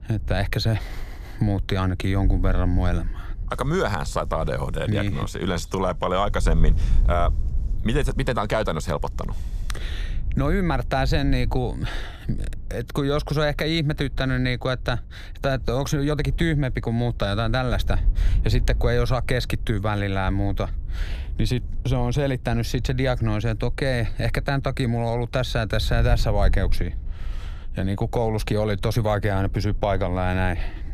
että ehkä se muutti ainakin jonkun verran mua Aika myöhään sait adhd diagnoosi niin. Yleensä tulee paljon aikaisemmin. Miten, miten tämä on käytännössä helpottanut? No ymmärtää sen niin kuin kun joskus on ehkä ihmetyttänyt, että, onko se jotenkin tyhmempi kuin muuttaa jotain tällaista. Ja sitten kun ei osaa keskittyä välillä ja muuta, niin sit se on selittänyt sitten se diagnoosi, että okei, ehkä tämän takia mulla on ollut tässä ja tässä ja tässä vaikeuksia. Ja niin kuin kouluskin oli tosi vaikeaa aina pysyä paikallaan ja näin,